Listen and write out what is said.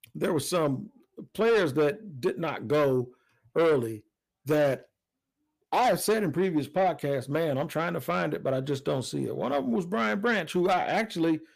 there were some players that did not go early that. I have said in previous podcasts, man, I'm trying to find it, but I just don't see it. One of them was Brian Branch, who I actually